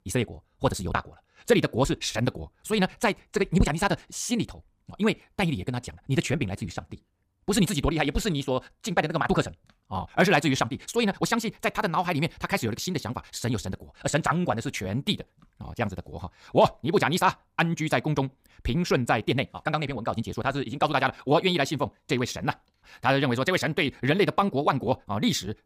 以色列国或者是犹大国了。这里的国是神的国，所以呢，在这个尼布甲尼撒的心里头，啊，因为但伊里也跟他讲了，你的权柄来自于上帝，不是你自己多厉害，也不是你所敬拜的那个马杜克神，啊，而是来自于上帝。所以呢，我相信在他的脑海里面，他开始有了一个新的想法：神有神的国，而神掌管的是全地的，啊，这样子的国哈。我尼布甲尼撒安居在宫中。平顺在殿内啊，刚刚那篇文稿已经结束了，他是已经告诉大家了，我愿意来信奉这位神呐、啊。他认为说，这位神对人类的邦国万国啊，历史